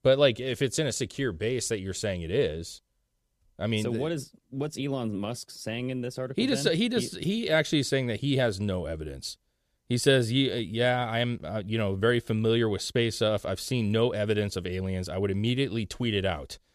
But like, if it's in a secure base that you're saying it is, I mean, so what is what's Elon Musk saying in this article? He just he just he, he actually is saying that he has no evidence. He says, yeah, I'm uh, you know very familiar with space stuff. I've seen no evidence of aliens. I would immediately tweet it out